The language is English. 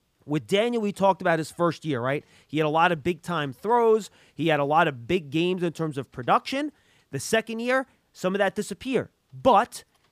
with Daniel, we talked about his first year, right? He had a lot of big time throws. He had a lot of big games in terms of production. The second year, some of that disappeared, but